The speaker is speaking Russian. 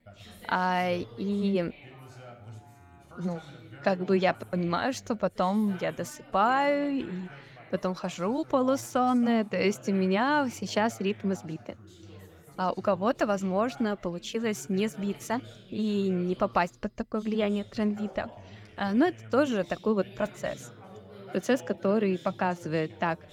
А, и, ну, как бы я понимаю, что потом я досыпаю, и потом хожу полусонная. То есть у меня сейчас ритмы сбиты. А у кого-то, возможно, получилось не сбиться и не попасть под такое влияние транзитов. Но это тоже такой вот процесс. Процесс, который показывает так,